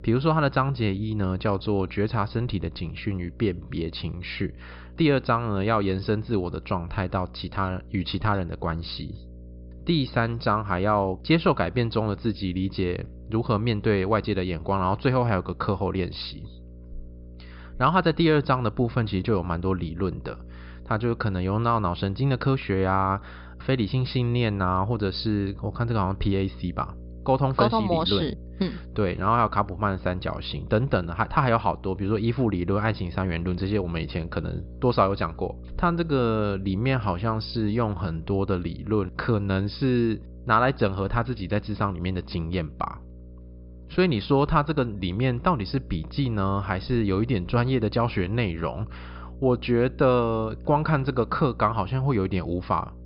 比如说他的章节一呢叫做觉察身体的警讯与辨别情绪，第二章呢要延伸自我的状态到其他与其他人的关系。第三章还要接受改变中的自己，理解如何面对外界的眼光，然后最后还有个课后练习。然后他在第二章的部分其实就有蛮多理论的，他就可能用到脑神经的科学呀、啊、非理性信念呐、啊，或者是我看这个好像 PAC 吧。沟通分析理论，对，然后还有卡普曼的三角形等等的，还他还有好多，比如说依附理论、爱情三元论这些，我们以前可能多少有讲过。他这个里面好像是用很多的理论，可能是拿来整合他自己在智商里面的经验吧。所以你说他这个里面到底是笔记呢，还是有一点专业的教学内容？我觉得光看这个课纲好像会有一点无法